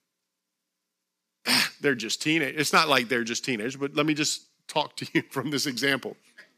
They're just teenage. It's not like they're just teenage, but let me just talk to you from this example.